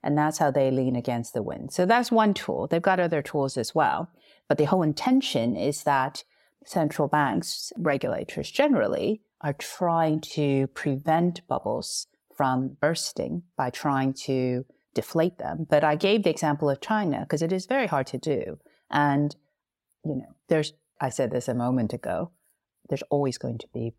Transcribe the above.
And that's how they lean against the wind. So that's one tool. They've got other tools as well. But the whole intention is that central banks, regulators generally, are trying to prevent bubbles from bursting by trying to deflate them but i gave the example of china because it is very hard to do and you know there's i said this a moment ago there's always going to be